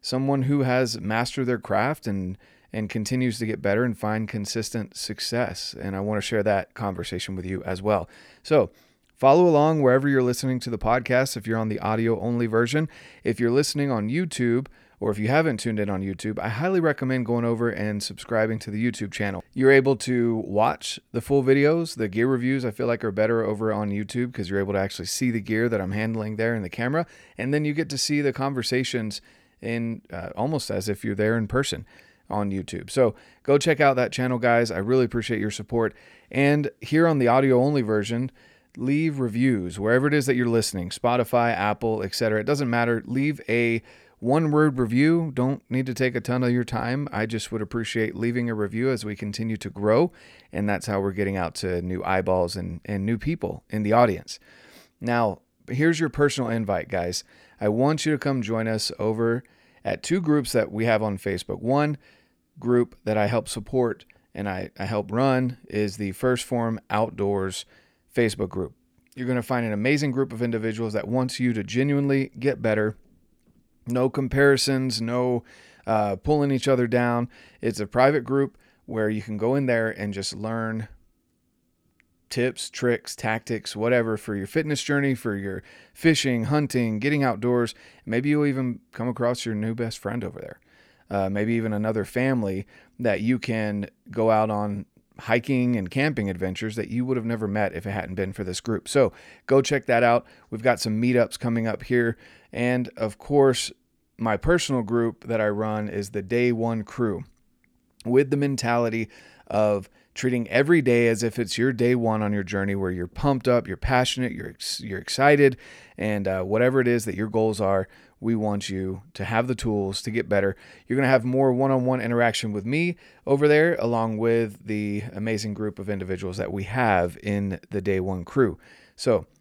someone who has mastered their craft and and continues to get better and find consistent success, and I want to share that conversation with you as well. So, follow along wherever you're listening to the podcast. If you're on the audio only version, if you're listening on YouTube, or if you haven't tuned in on YouTube, I highly recommend going over and subscribing to the YouTube channel. You're able to watch the full videos, the gear reviews. I feel like are better over on YouTube because you're able to actually see the gear that I'm handling there in the camera, and then you get to see the conversations in uh, almost as if you're there in person on youtube so go check out that channel guys i really appreciate your support and here on the audio only version leave reviews wherever it is that you're listening spotify apple etc it doesn't matter leave a one word review don't need to take a ton of your time i just would appreciate leaving a review as we continue to grow and that's how we're getting out to new eyeballs and, and new people in the audience now here's your personal invite guys i want you to come join us over at two groups that we have on Facebook. One group that I help support and I, I help run is the First Form Outdoors Facebook group. You're gonna find an amazing group of individuals that wants you to genuinely get better. No comparisons, no uh, pulling each other down. It's a private group where you can go in there and just learn. Tips, tricks, tactics, whatever for your fitness journey, for your fishing, hunting, getting outdoors. Maybe you'll even come across your new best friend over there. Uh, maybe even another family that you can go out on hiking and camping adventures that you would have never met if it hadn't been for this group. So go check that out. We've got some meetups coming up here. And of course, my personal group that I run is the Day One Crew with the mentality of. Treating every day as if it's your day one on your journey where you're pumped up, you're passionate, you're, you're excited, and uh, whatever it is that your goals are, we want you to have the tools to get better. You're gonna have more one on one interaction with me over there, along with the amazing group of individuals that we have in the day one crew. So